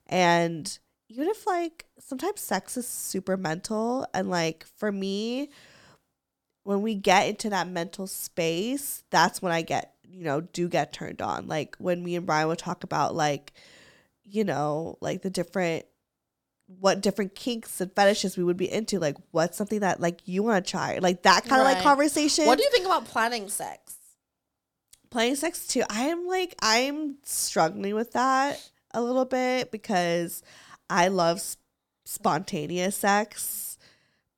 and even if like sometimes sex is super mental and like for me when we get into that mental space that's when I get you know do get turned on like when me and Brian would talk about like you know like the different what different kinks and fetishes we would be into like what's something that like you want to try like that kind of right. like conversation what do you think about planning sex planning sex too i am like i'm struggling with that a little bit because i love spontaneous sex